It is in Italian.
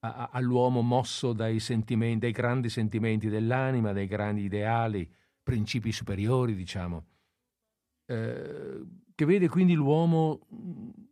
a, a, all'uomo mosso dai, sentimenti, dai grandi sentimenti dell'anima, dai grandi ideali, principi superiori, diciamo. Che vede quindi l'uomo